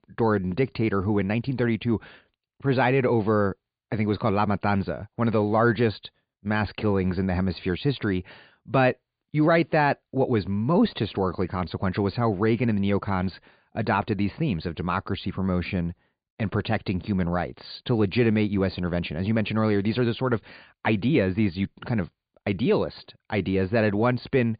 dictator who in 1932 presided over, I think it was called La Matanza, one of the largest mass killings in the hemisphere's history. But you write that what was most historically consequential was how reagan and the neocons adopted these themes of democracy promotion and protecting human rights to legitimate u.s. intervention. as you mentioned earlier, these are the sort of ideas, these kind of idealist ideas that had once been